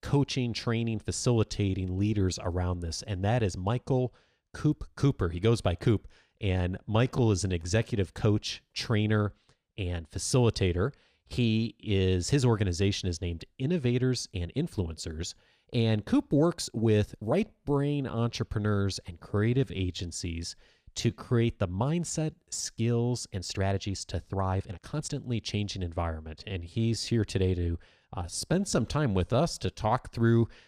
coaching, training, facilitating leaders around this. And that is Michael Coop Cooper. He goes by Coop. And Michael is an executive coach, trainer and facilitator he is his organization is named innovators and influencers and coop works with right brain entrepreneurs and creative agencies to create the mindset skills and strategies to thrive in a constantly changing environment and he's here today to uh, spend some time with us to talk through